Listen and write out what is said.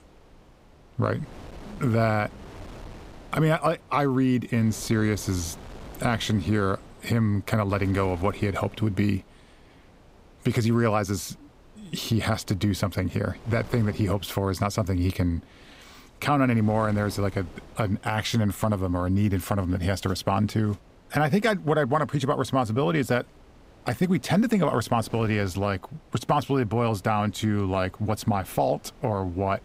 right? That I mean, I, I read in Sirius's action here, him kind of letting go of what he had hoped would be because he realizes he has to do something here. That thing that he hopes for is not something he can count on anymore, and there's like a, an action in front of him or a need in front of him that he has to respond to. And I think I'd, what I'd want to preach about responsibility is that. I think we tend to think about responsibility as like responsibility boils down to like what's my fault or what